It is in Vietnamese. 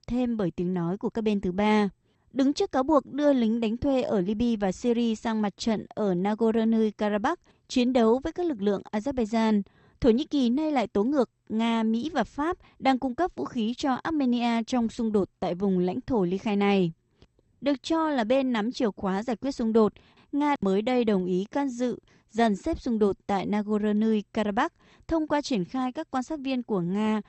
thêm bởi tiếng nói của các bên thứ ba. Đứng trước cáo buộc đưa lính đánh thuê ở Libya và Syria sang mặt trận ở Nagorno-Karabakh chiến đấu với các lực lượng Azerbaijan, Thổ Nhĩ Kỳ nay lại tố ngược Nga, Mỹ và Pháp đang cung cấp vũ khí cho Armenia trong xung đột tại vùng lãnh thổ ly khai này. Được cho là bên nắm chìa khóa giải quyết xung đột, Nga mới đây đồng ý can dự dần xếp xung đột tại Nagorno-Karabakh thông qua triển khai các quan sát viên của Nga